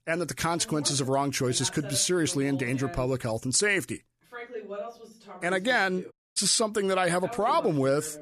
and that the consequences of wrong choices could be seriously endanger public health and safety and again this is something that i have a problem with